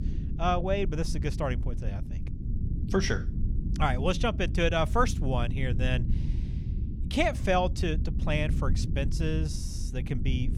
uh, Wade, but this is a good starting point today, I think. For sure. All right, well, let's jump into it. Uh, first one here then. Can't fail to, to plan for expenses that can be